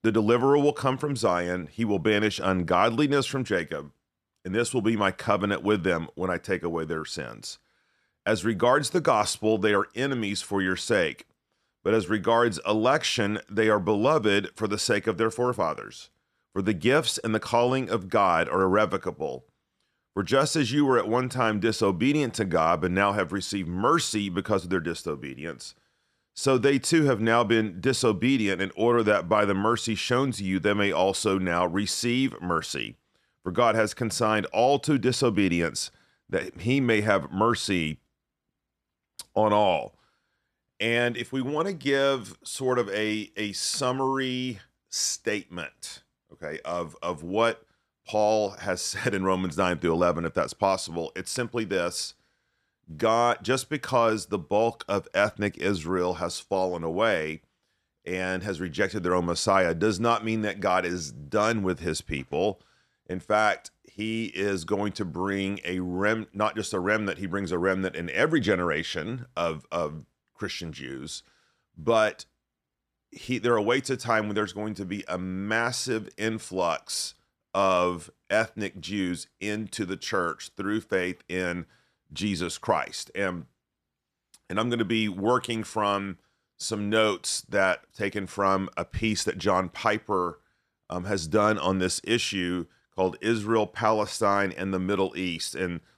the deliverer will come from Zion, he will banish ungodliness from Jacob. And this will be my covenant with them when I take away their sins. As regards the gospel, they are enemies for your sake. But as regards election, they are beloved for the sake of their forefathers. For the gifts and the calling of God are irrevocable. For just as you were at one time disobedient to God, but now have received mercy because of their disobedience, so they too have now been disobedient in order that by the mercy shown to you, they may also now receive mercy. For God has consigned all to disobedience that he may have mercy on all. And if we want to give sort of a, a summary statement, okay, of, of what Paul has said in Romans 9 through 11, if that's possible, it's simply this God, just because the bulk of ethnic Israel has fallen away and has rejected their own Messiah, does not mean that God is done with his people in fact, he is going to bring a rem, not just a remnant, he brings a remnant in every generation of, of christian jews, but he, there awaits a time when there's going to be a massive influx of ethnic jews into the church through faith in jesus christ. and, and i'm going to be working from some notes that taken from a piece that john piper um, has done on this issue, called israel palestine and the middle east and